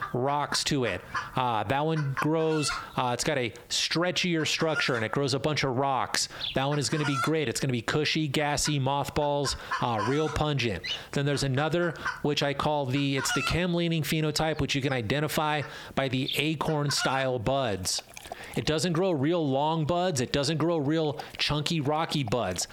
rocks to it. Uh, that one grows, uh, it's got a stretchier structure and it grows a bunch of rocks. That one is gonna be great. It's gonna be cushy, gassy, mothballs, uh, real pungent. Then there's another which I call the it's the chem leaning phenotype, which you can identify by the acorn style buds. It doesn't grow real long buds, it doesn't grow real chunky rocky buds,